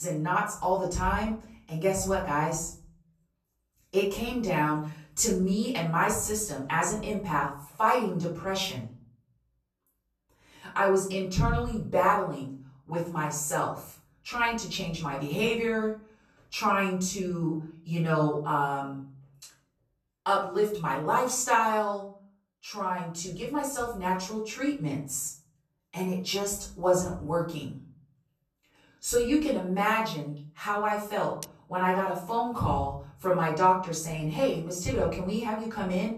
in knots all the time. And guess what, guys? It came down to me and my system as an empath fighting depression. I was internally battling with myself, trying to change my behavior trying to, you know, um, uplift my lifestyle, trying to give myself natural treatments and it just wasn't working. So you can imagine how I felt when I got a phone call from my doctor saying, Hey, Ms. Thibodeau, can we have you come in?